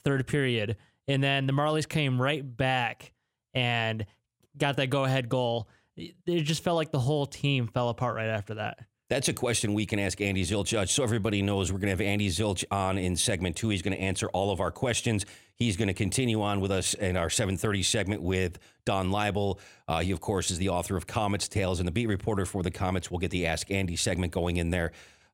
third period, and then the Marlies came right back and got that go ahead goal. It just felt like the whole team fell apart right after that. That's a question we can ask Andy Zilch. So everybody knows we're going to have Andy Zilch on in segment two. He's going to answer all of our questions. He's going to continue on with us in our 7.30 segment with Don Leibel. Uh, he, of course, is the author of Comets Tales and the beat reporter for the Comets. We'll get the Ask Andy segment going in there.